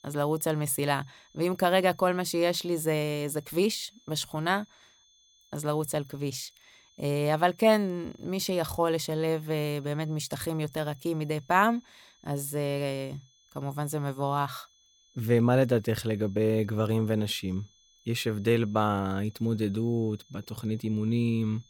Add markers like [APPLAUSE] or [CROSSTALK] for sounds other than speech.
אז לרוץ על מסילה. ואם כרגע כל מה שיש לי זה, זה כביש בשכונה, אז לרוץ על כביש. Uh, אבל כן, מי שיכול לשלב uh, באמת משטחים יותר רכים מדי פעם, אז uh, כמובן זה מבורך. [ש] [ש] ומה לדעתך לגבי גברים ונשים? יש הבדל בהתמודדות, בתוכנית אימונים,